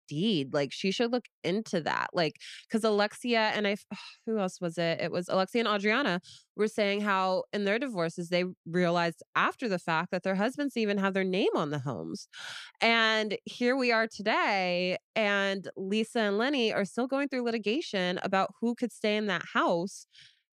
deed. Like, she should look into that. Like, because Alexia and I, who else was it? It was Alexia and Adriana were saying how in their divorces, they realized after the fact that their husbands even have their name on the homes. And here we are today, and Lisa and Lenny are still going through litigation about who could stay in that house.